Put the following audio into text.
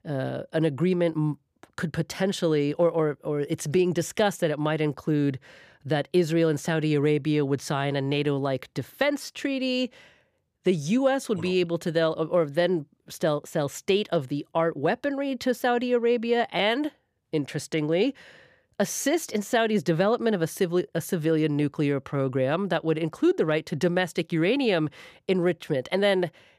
an agreement m- could potentially, or or or it's being discussed that it might include that Israel and Saudi Arabia would sign a NATO-like defense treaty. The U.S. would oh, no. be able to sell, or then sell, sell state-of-the-art weaponry to Saudi Arabia, and interestingly. Assist in Saudi's development of a, civi- a civilian nuclear program that would include the right to domestic uranium enrichment. And then